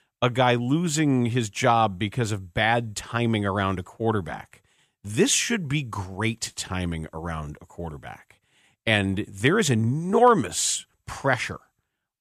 a guy losing his job because of bad timing around a quarterback. This should be great timing around a quarterback. And there is enormous pressure